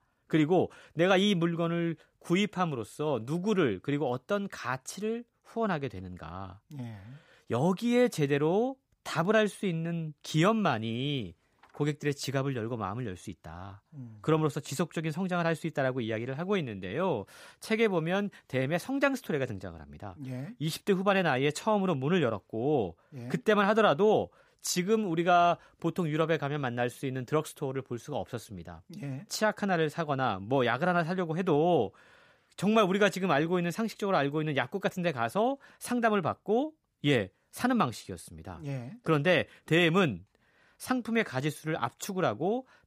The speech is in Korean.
그리고 내가 이 물건을 구입함으로써 누구를 그리고 어떤 가치를 후원하게 되는가 네. 여기에 제대로 답을 할수 있는 기업만이 고객들의 지갑을 열고 마음을 열수 있다. 음. 그럼으로써 지속적인 성장을 할수 있다라고 이야기를 하고 있는데요. 책에 보면 뎀의 성장 스토리가 등장을 합니다. 예. 20대 후반의 나이에 처음으로 문을 열었고 예. 그때만 하더라도 지금 우리가 보통 유럽에 가면 만날 수 있는 드럭스토어를 볼 수가 없었습니다. 예. 치약 하나를 사거나 뭐 약을 하나 사려고 해도 정말 우리가 지금 알고 있는 상식적으로 알고 있는 약국 같은 데 가서 상담을 받고 예, 사는 방식이었습니다. 예. 그런데 뎀은 상품의 가지수를 압축을 하고,